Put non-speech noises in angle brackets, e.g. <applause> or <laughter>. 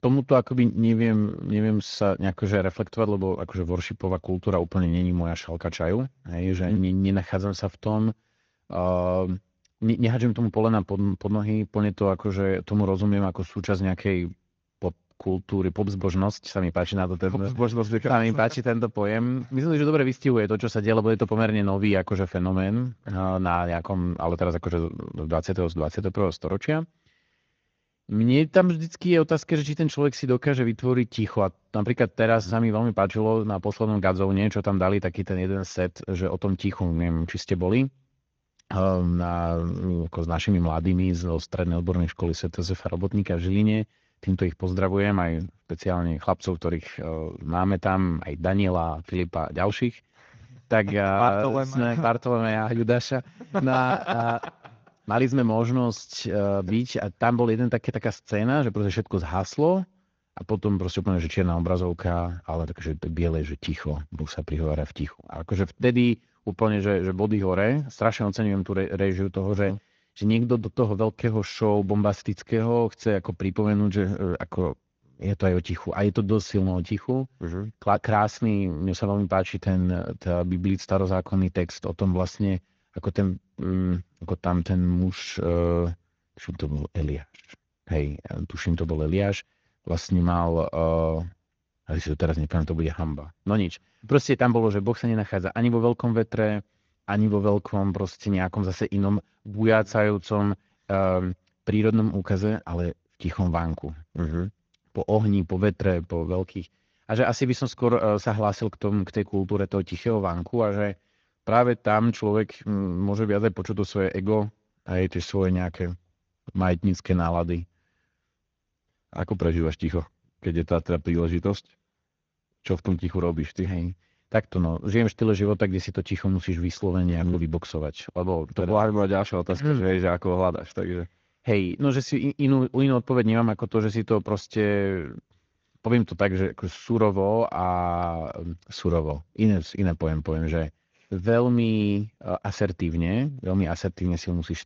tomuto akoby neviem, neviem sa nejako že reflektovať, lebo akože worshipová kultúra úplne není moja šalka čaju. Hej, že mm. nenachádzam ne sa v tom. Uh, ne, tomu polena pod, pod nohy. Plne to akože tomu rozumiem ako súčasť nejakej kultúry, popzbožnosť, sa mi páči na to zbožnosť mi páči tento pojem. Myslím, že dobre vystihuje to, čo sa deje, lebo je to pomerne nový akože fenomén uh, na nejakom, ale teraz akože 20. z 21. storočia. Mne tam vždy je otázka, že či ten človek si dokáže vytvoriť ticho. A napríklad teraz sa mi veľmi páčilo na poslednom gadzovne, čo tam dali taký ten jeden set, že o tom tichu, neviem, či ste boli. Na, ako s našimi mladými zo strednej odbornej školy setzF a robotníka v žiline. Týmto ich pozdravujem, aj špeciálne chlapcov, ktorých máme tam, aj Daniela, Filipa a ďalších. Tak <laughs> Bartolome. Sme Bartolome a Judáša. Na, na, Mali sme možnosť byť a tam bol jeden také, taká scéna, že proste všetko zhaslo a potom proste úplne, že čierna obrazovka, ale také, že to biele, že ticho, Boh sa prihovára v tichu. A akože vtedy úplne, že, že body hore, strašne oceňujem tú režiu toho, že, že niekto do toho veľkého show bombastického chce ako pripomenúť, že ako je to aj o tichu a je to dosť silného o tichu. Kla, krásny, mne sa veľmi páči ten biblický starozákonný text o tom vlastne ako, ten, um, ako tam ten muž, uh, tuším, to bol Eliáš, hej, ja tuším, to bol Eliáš, vlastne mal, uh, ale si to teraz nepamätám, to bude Hamba. No nič. Proste tam bolo, že Boh sa nenachádza ani vo veľkom vetre, ani vo veľkom proste nejakom zase inom bujacajúcom uh, prírodnom úkaze, ale v tichom vánku. Uh-huh. Po ohni, po vetre, po veľkých. A že asi by som skôr uh, sa hlásil k, tom, k tej kultúre toho tichého vánku a že práve tam človek môže viac aj počuť to svoje ego a aj tie svoje nejaké majetnícke nálady. Ako prežívaš ticho, keď je tá teda príležitosť? Čo v tom tichu robíš ty? Hej. Tak no, žijem štýle života, kde si to ticho musíš vyslovene ako hmm. vyboxovať. Lebo to bola teda... ďalšia otázka, <hým> že, je, že, ako ho hľadaš. Takže. Hej, no že si in- inú, inú nemám ako to, že si to proste, poviem to tak, že surovo a surovo, iné, iné poviem, poviem, že veľmi asertívne, veľmi asertívne si ho musíš